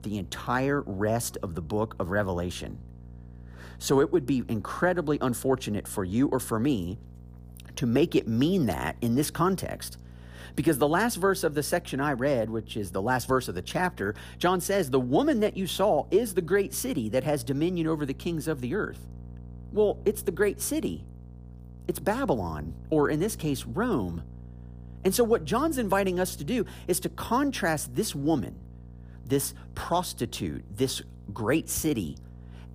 the entire rest of the book of Revelation. So it would be incredibly unfortunate for you or for me to make it mean that in this context. Because the last verse of the section I read, which is the last verse of the chapter, John says, The woman that you saw is the great city that has dominion over the kings of the earth. Well, it's the great city it's babylon or in this case rome and so what john's inviting us to do is to contrast this woman this prostitute this great city